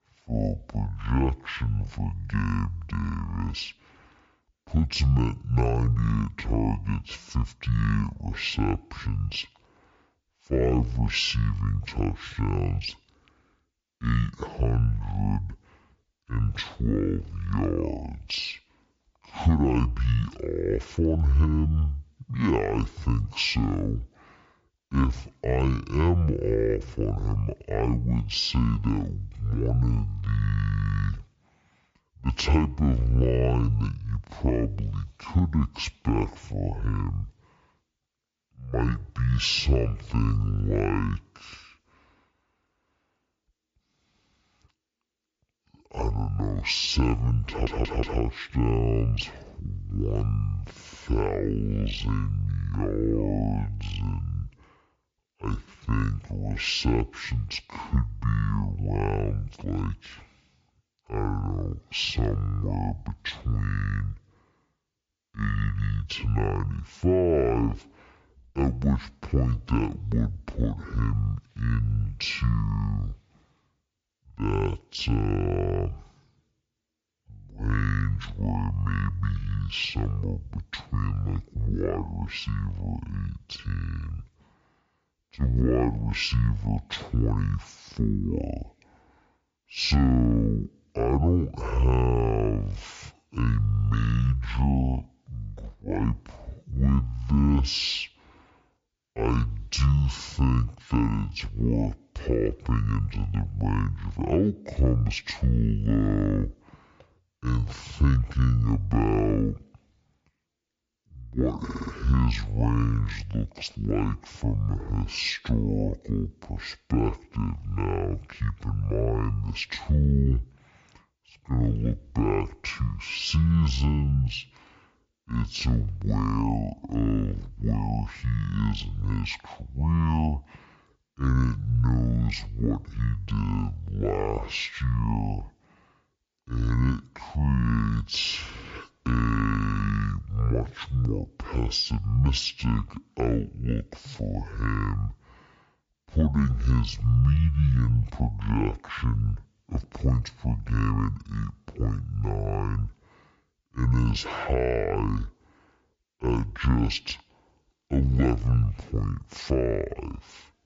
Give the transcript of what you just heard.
for a projection for Gabe Davis puts him at 98 targets, 58 receptions, five receiving touchdowns, 812 yards. Could I be off on him? Yeah, I think so. If I am off on him, I would say that one of the the type of line that you probably could expect for him might be something like I don't know, seven touchdowns, 1000 yards and I think receptions could be around like I don't know, somewhere between 80 to 95, at which point that would put him into that uh, range where maybe he's somewhere between like wide receiver 18 to wide receiver 24. So I don't have a major gripe with this. I do think that it's worth popping into the range of outcomes tool, though, and thinking about what his range looks like from a historical perspective now keep in mind this tool is going to look back two seasons it's aware of where he is in his career and it knows what he did last year and it creates a much more pessimistic outlook for him putting his median projection of points per game at 8.9 and his high at just